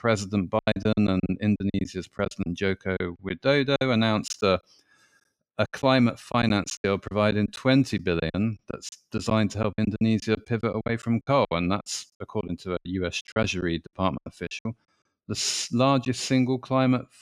Biden and Indonesia's President Joko Widodo announced a a climate finance deal providing 20 billion that's designed to help Indonesia pivot away from coal, and that's according to a U.S. Treasury Department official, the s- largest single climate